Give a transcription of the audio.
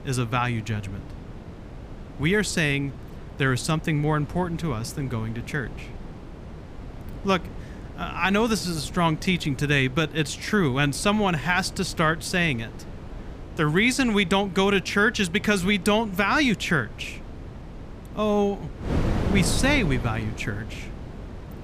is a value judgment. We are saying there is something more important to us than going to church. Look, I know this is a strong teaching today, but it's true, and someone has to start saying it. The reason we don't go to church is because we don't value church. Oh, we say we value church,